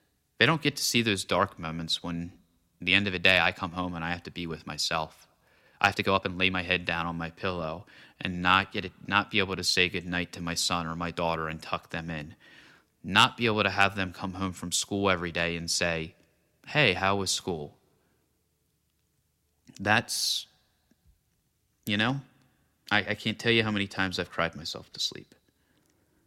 They don't get to see those dark moments when at the end of the day I come home and I have to be with myself. I have to go up and lay my head down on my pillow and not, get it, not be able to say goodnight to my son or my daughter and tuck them in. Not be able to have them come home from school every day and say, Hey, how was school? That's, you know, I, I can't tell you how many times I've cried myself to sleep.